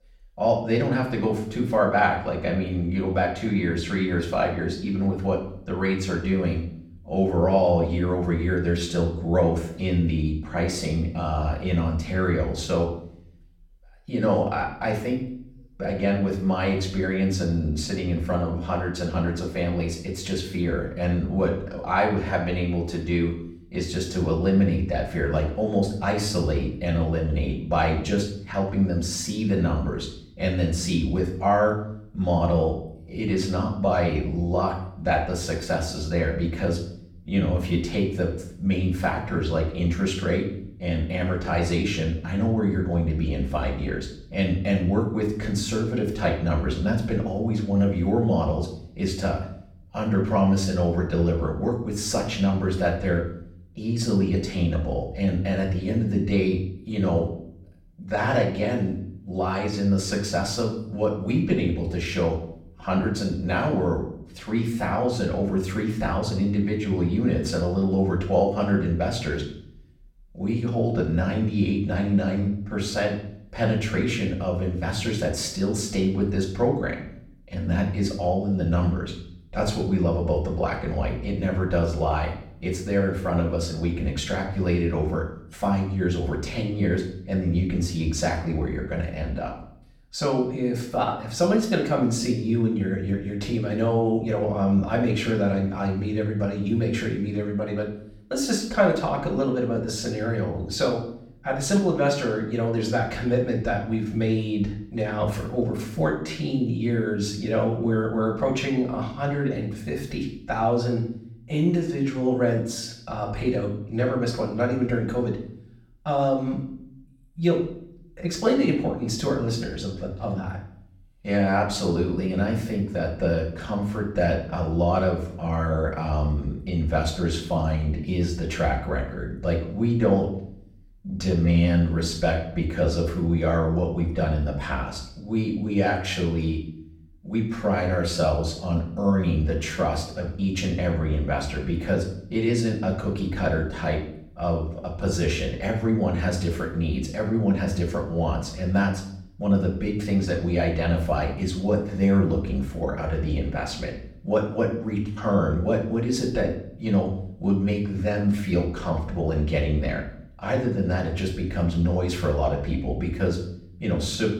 all they don't have to go too far back like i mean you go back two years three years five years even with what the rates are doing overall year over year there's still growth in the pricing uh, in Ontario so you know I, I think again with my experience and sitting in front of hundreds and hundreds of families it's just fear and what I would have been able to do is just to eliminate that fear like almost isolate and eliminate by just helping them see the numbers and then see with our model it is not by luck that the success is there because, you know if you take the main factors like interest rate and amortization i know where you're going to be in 5 years and and work with conservative type numbers and that's been always one of your models is to under promise and over deliver work with such numbers that they're easily attainable and and at the end of the day you know that again lies in the success of what we've been able to show hundreds and now we're 3,000, over 3,000 individual units and a little over 1,200 investors. We hold a 98, 99% penetration of investors that still stay with this program. And that is all in the numbers. That's what we love about the black and white. It never does lie, it's there in front of us, and we can extrapolate it over five years, over 10 years, and then you can see exactly where you're going to end up. So if uh, if somebody's going to come and see you and your, your your team, I know, you know, um I make sure that I, I meet everybody, you make sure you meet everybody, but let's just kind of talk a little bit about this scenario. So at the simple investor, you know, there's that commitment that we've made now for over 14 years, you know, we're we're approaching 150,000 individual rents uh paid out, never missed one, not even during COVID. Um you know, explain the importance to our listeners of, of that yeah absolutely and i think that the comfort that a lot of our um, investors find is the track record like we don't demand respect because of who we are or what we've done in the past we we actually we pride ourselves on earning the trust of each and every investor because it isn't a cookie cutter type of a position. Everyone has different needs, everyone has different wants, and that's one of the big things that we identify is what they're looking for out of the investment. What what return? What what is it that, you know, would make them feel comfortable in getting there? Either than that it just becomes noise for a lot of people because, you know, c-